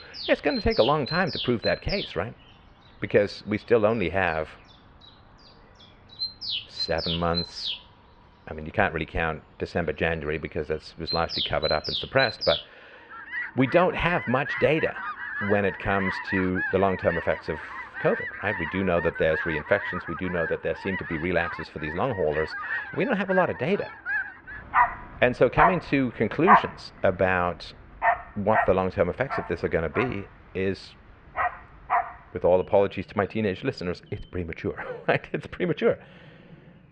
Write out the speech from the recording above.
It's going to take a long time to prove that case. Right. Because we still only have seven months. I mean, you can't really count December, January, because that was largely covered up and suppressed. But we don't have much data when it comes to the long term effects of COVID, right? We do know that there's reinfections. We do know that there seem to be relapses for these long haulers. We don't have a lot of data. And so coming to conclusions about what the long term effects of this are going to be is. With all apologies to my teenage listeners, it's premature. Right? It's premature.